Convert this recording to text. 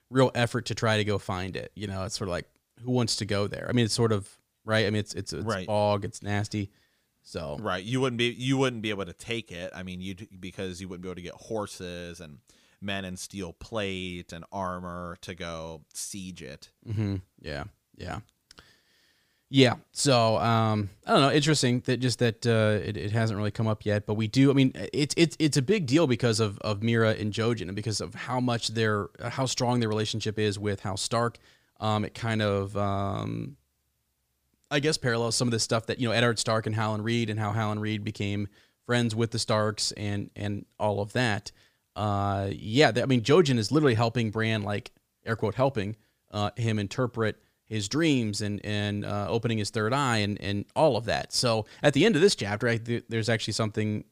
real effort to try to go find it. You know it's sort of like who wants to go there? I mean it's sort of right. I mean it's it's a right. bog it's nasty. So right you wouldn't be you wouldn't be able to take it. I mean you because you wouldn't be able to get horses and men in steel plate and armor to go siege it. Mm-hmm. Yeah, yeah. Yeah. so um, I don't know interesting that just that uh, it, it hasn't really come up yet, but we do I mean it's it, it's a big deal because of of Mira and Jojen and because of how much they how strong their relationship is with how Stark. Um, it kind of um, I guess parallels some of this stuff that you know Eddard Stark and Hall and Reed and how Hall and Reed became friends with the Starks and and all of that. Uh, yeah, I mean Jojen is literally helping Bran, like air quote helping uh, him interpret his dreams and and uh, opening his third eye and, and all of that. So at the end of this chapter, I th- there's actually something